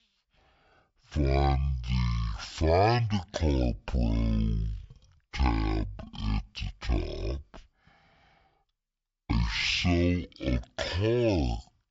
Find the Find a Car Pro tab at the top, a Sell a Car